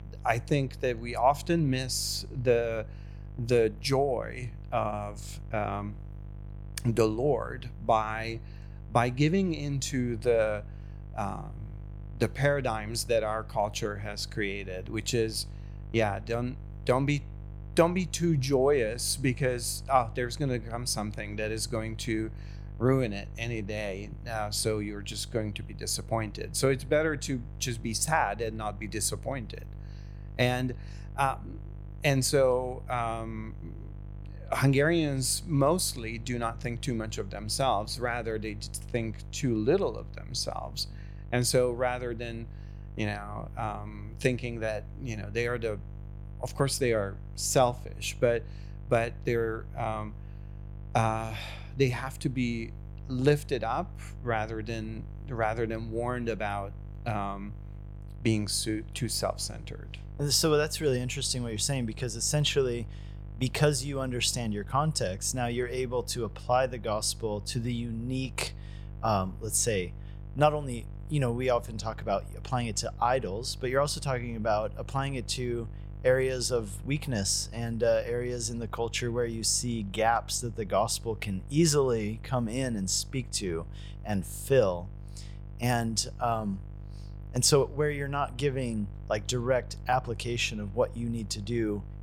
I think that we often miss the the joy of um, the Lord by by giving into the um, the paradigms that our culture has created, which is yeah don't don't be don't be too joyous because oh there's gonna come something that is going to. Ruin it any day, uh, so you're just going to be disappointed. So it's better to just be sad and not be disappointed. And um, and so um, Hungarians mostly do not think too much of themselves; rather, they think too little of themselves. Mm. And so, rather than you know um, thinking that you know they are the, of course they are selfish, but but they're. Um, uh, they have to be lifted up rather than rather than warned about um, being too self-centered. So that's really interesting what you're saying because essentially, because you understand your context now, you're able to apply the gospel to the unique. Um, let's say not only you know we often talk about applying it to idols, but you're also talking about applying it to. Areas of weakness and uh, areas in the culture where you see gaps that the gospel can easily come in and speak to and fill, and um, and so where you're not giving like direct application of what you need to do